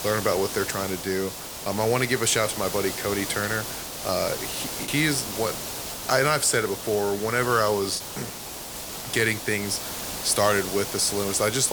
learn about what they're trying to do. Um, I want to give a shout out to my buddy Cody Turner. Uh, he, he is what and I've said it before. Whenever I was getting things started with the saloons, I just